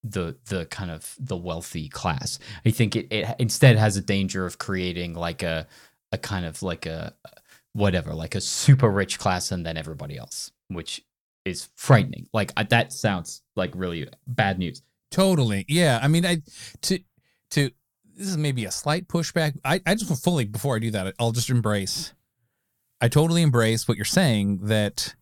the the kind of the wealthy class i think it, it instead has a danger of creating like a a kind of like a whatever like a super rich class and then everybody else which is frightening like that sounds like, really bad news. Totally. Yeah. I mean, I, to, to, this is maybe a slight pushback. I, I just fully, before I do that, I'll just embrace, I totally embrace what you're saying that